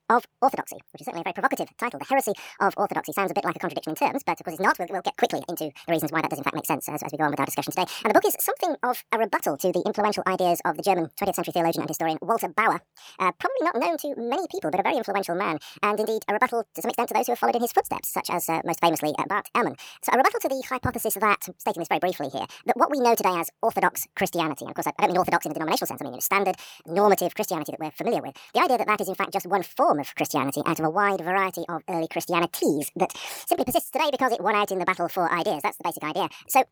of Orthodoxy. Which is certainly a very provocative title. The heresy of orthodoxy sounds a bit like a contradiction in terms, but of course it's not. We'll, we'll get quickly into the reasons why that does in fact make sense as, as we go on with our discussion today. And the book is something of a rebuttal to the influential ideas of the German 20th century theologian and historian Walter Bauer. Uh, probably not known to many people, but a very influential man, and indeed a rebuttal to some extent to those who have followed in his footsteps, such as uh, most famously uh, Bart Elman. So a rebuttal to the hypothesis that, I'm stating this very briefly here, that what we know today as Orthodox Christianity—and of course I, I don't mean Orthodox in a denominational sense—I mean in you know, a standard, normative Christianity that we're familiar with—the idea that that is in fact just one form of Christianity out of a wide variety of early Christianities that simply persists today because it won out in the battle for ideas. That's the basic idea. So,